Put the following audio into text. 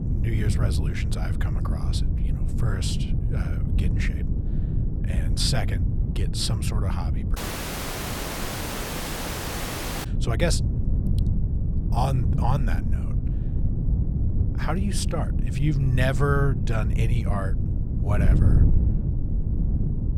New Year's resolutions I've come across at, you know, first, uh, get in shape. and second, get some sort of hobby, participate So I guess on on that note, how do you start? If you've never done any art whatever,